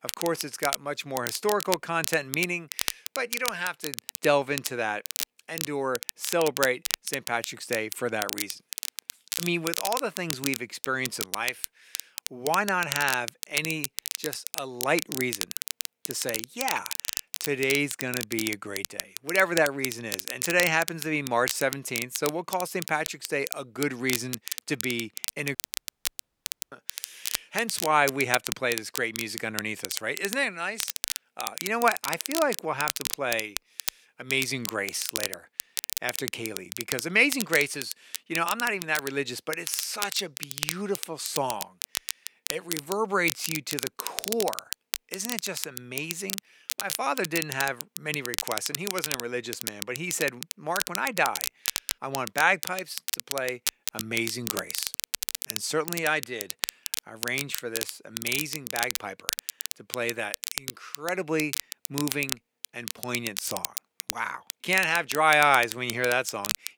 Of course, it's got much more historical content and meaning, but you don't have to delve into that and/or celebrate St. Patrick's Day for that reason. I mean, with all the things we've experienced in life, why not have any just a light reason to say, yeah. Today's gonna be a great day, whatever that reason is. And today happens to be March 17th. so we'll call St. Patrick's Day a good reason to be in a Hence why we have to play this great music underneath us, right? Isn't it nice? Uh, you know what? I feel like we'll have to play amazing grace later after Kaylee because amazing grace is, you know, I'm not even that religious, but it's such a beautiful song. It reverberates you to the core. Isn't it just amazing? My father didn't have many requests and he wasn't a religious man, but he said, Mark, when I die, I want bagpipes to play Amazing Grace. And certainly I did. I arranged for this amazing bagpiper to play that incredibly moving and poignant song. Wow. Can't have dry eyes when you hear that song,